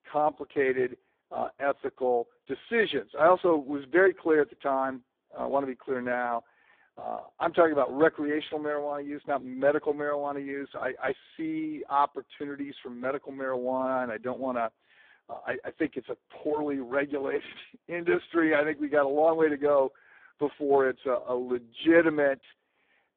complicated uh, ethical decisions. I also was very clear at the time. Uh, I want to be clear now. Uh, I'm talking about recreational marijuana use, not medical marijuana use. I, I see opportunities for medical marijuana, and I don't want to, uh, I, I think it's a poorly regulated industry. I think we got a long way to go before it's a, a legitimate